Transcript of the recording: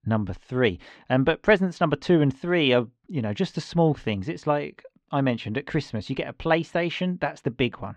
number three. And um, but presents number two and three are, you know, just the small things. It's like I mentioned at Christmas, you get a PlayStation, that's the big